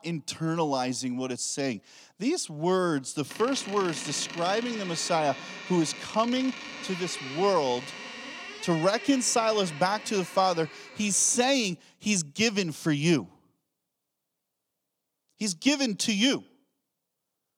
internalizing what it's saying. These words, the first words describing the Messiah who is coming to this world to reconcile us back to the father he's saying he's given for you he's given to you